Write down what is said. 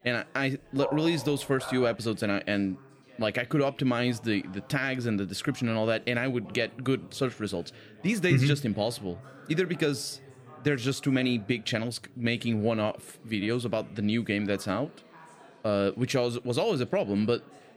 and I, I released those first few episodes, and I and like I could optimize the the tags and the description and all that, and I would get good search results. These days, mm-hmm. it's just impossible, either because there's just too many big channels making one-off videos about the new game that's out, uh, which was was always a problem. But